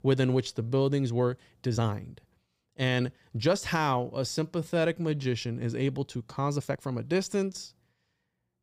within which the buildings were designed. And just how a sympathetic magician is able to cause effect from a distance